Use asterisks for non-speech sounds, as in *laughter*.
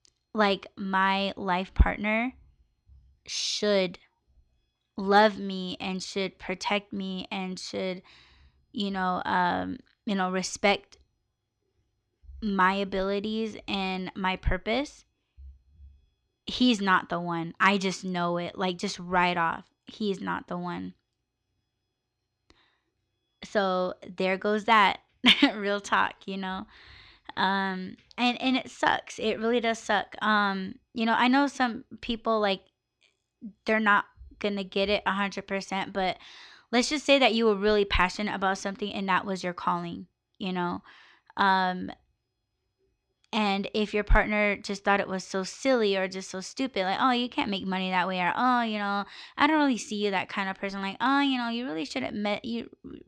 like my life partner should love me and should protect me and should you know um you know respect my abilities and my purpose he's not the one i just know it like just right off he's not the one. So there goes that *laughs* real talk, you know. Um and and it sucks. It really does suck. Um you know, I know some people like they're not going to get it 100%, but let's just say that you were really passionate about something and that was your calling, you know. Um and if your partner just thought it was so silly or just so stupid, like oh you can't make money that way, or oh you know I don't really see you that kind of person, like oh you know you really shouldn't you